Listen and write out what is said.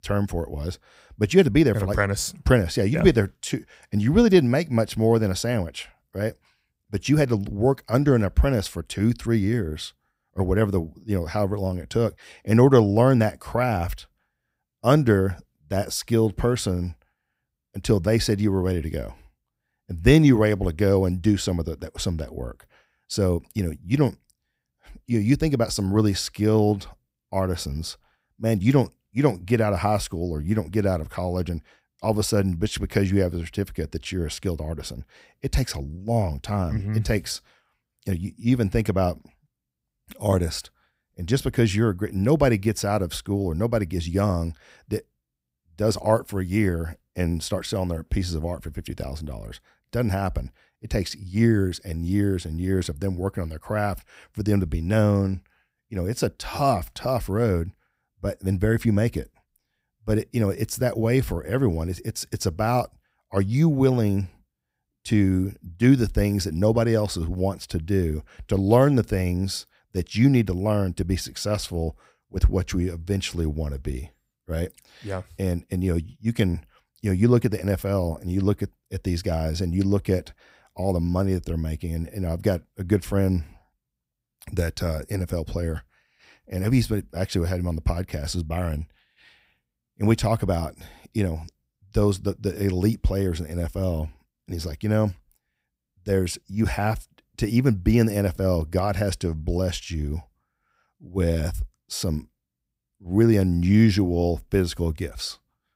term for it was, but you had to be there had for like apprentice. Apprentice, yeah, you'd yeah. be there too. And you really didn't make much more than a sandwich, right? But you had to work under an apprentice for two, three years, or whatever the you know however long it took in order to learn that craft under that skilled person until they said you were ready to go, and then you were able to go and do some of the that, some of that work. So you know you don't. You, know, you think about some really skilled artisans man you don't you don't get out of high school or you don't get out of college and all of a sudden because you have a certificate that you're a skilled artisan it takes a long time mm-hmm. it takes you know you even think about artists and just because you're a great nobody gets out of school or nobody gets young that does art for a year and starts selling their pieces of art for $50000 doesn't happen it takes years and years and years of them working on their craft for them to be known you know it's a tough tough road but then very few make it but it, you know it's that way for everyone it's, it's it's about are you willing to do the things that nobody else wants to do to learn the things that you need to learn to be successful with what we eventually want to be right yeah and and you know you can you know you look at the NFL and you look at, at these guys and you look at all the money that they're making, and know, I've got a good friend that uh, NFL player, and been actually we had him on the podcast is Byron, and we talk about you know those the, the elite players in the NFL, and he's like you know there's you have to, to even be in the NFL, God has to have blessed you with some really unusual physical gifts,